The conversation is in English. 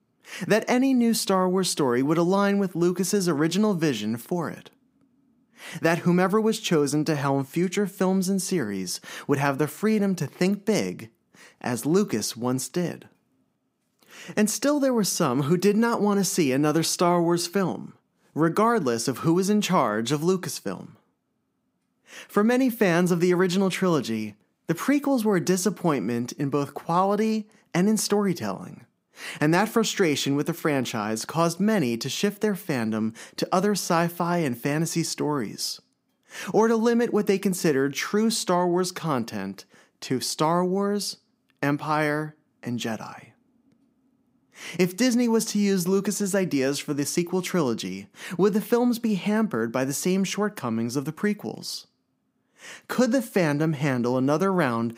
That any new Star Wars story would align with Lucas's original vision for it. That whomever was chosen to helm future films and series would have the freedom to think big as Lucas once did. And still, there were some who did not want to see another Star Wars film, regardless of who was in charge of Lucasfilm. For many fans of the original trilogy, the prequels were a disappointment in both quality and in storytelling. And that frustration with the franchise caused many to shift their fandom to other sci fi and fantasy stories, or to limit what they considered true Star Wars content to Star Wars, Empire, and Jedi. If Disney was to use Lucas's ideas for the sequel trilogy, would the films be hampered by the same shortcomings of the prequels? Could the fandom handle another round